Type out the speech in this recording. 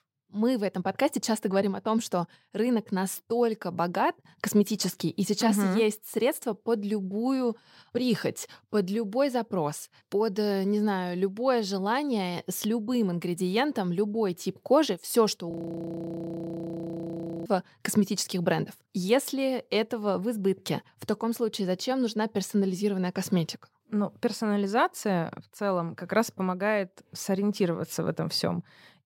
Мы в этом подкасте часто говорим о том что рынок настолько богат косметический и сейчас угу. есть средства под любую прихоть под любой запрос под не знаю любое желание с любым ингредиентом любой тип кожи все что угодно количества косметических брендов если этого в избытке в таком случае зачем нужна персонализированная косметика ну, персонализация в целом как раз помогает сориентироваться в этом всем.